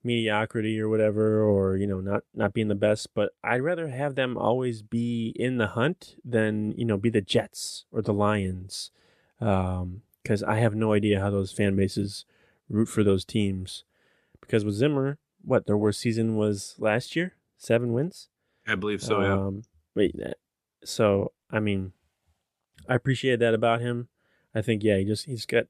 Mediocrity or whatever, or you know, not not being the best. But I'd rather have them always be in the hunt than you know be the Jets or the Lions, because um, I have no idea how those fan bases root for those teams. Because with Zimmer, what their worst season was last year, seven wins. I believe so. Um, yeah. Wait. Um, so I mean, I appreciate that about him. I think yeah, he just he's got